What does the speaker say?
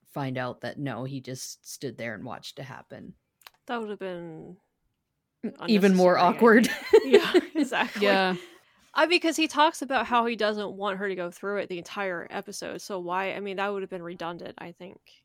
find out that no he just stood there and watched it happen that would have been even more awkward idea. yeah exactly yeah I, because he talks about how he doesn't want her to go through it the entire episode so why i mean that would have been redundant i think